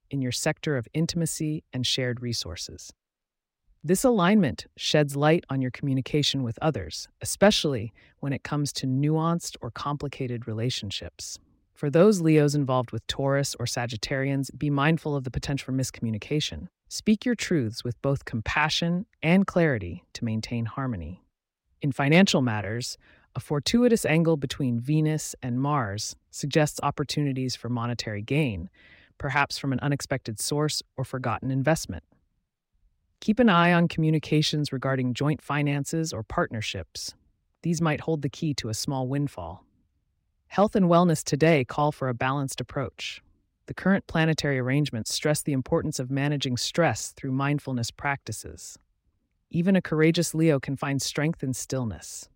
in your sector of intimacy and shared resources. This alignment sheds light on your communication with others, especially when it comes to nuanced or complicated relationships. For those Leos involved with Taurus or Sagittarians, be mindful of the potential for miscommunication. Speak your truths with both compassion and clarity to maintain harmony. In financial matters, a fortuitous angle between Venus and Mars suggests opportunities for monetary gain, perhaps from an unexpected source or forgotten investment. Keep an eye on communications regarding joint finances or partnerships. These might hold the key to a small windfall. Health and wellness today call for a balanced approach. The current planetary arrangements stress the importance of managing stress through mindfulness practices. Even a courageous Leo can find strength in stillness.